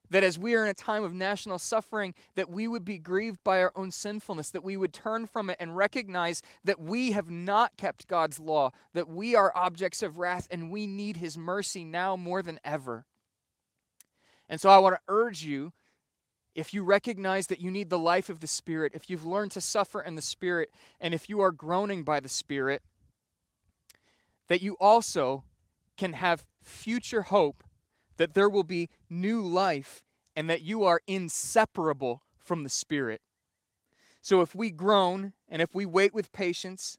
that as we are in a time of national suffering that we would be grieved by our own sinfulness that we would turn from it and recognize that we have not kept God's law that we are objects of wrath and we need his mercy now more than ever and so i want to urge you if you recognize that you need the life of the spirit if you've learned to suffer in the spirit and if you are groaning by the spirit that you also can have future hope that there will be new life and that you are inseparable from the Spirit. So, if we groan and if we wait with patience